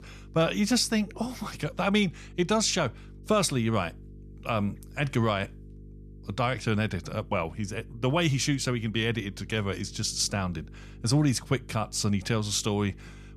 But you just think, oh my God. I mean, it does show. Firstly, you're right. Um, Edgar Wright, a director and editor. Well, he's the way he shoots so he can be edited together is just astounding. There's all these quick cuts and he tells a story